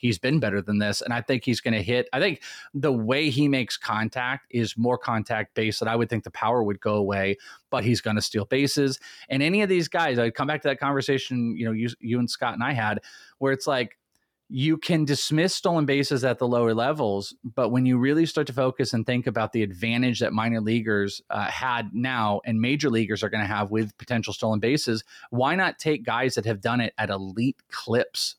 he's been better than this and i think he's gonna hit i think the way he makes contact is more contact based so that i would think the power would go away but he's going to steal bases and any of these guys, I come back to that conversation, you know, you, you and Scott and I had where it's like, you can dismiss stolen bases at the lower levels but when you really start to focus and think about the advantage that minor leaguers uh, had now and major leaguers are going to have with potential stolen bases why not take guys that have done it at elite clips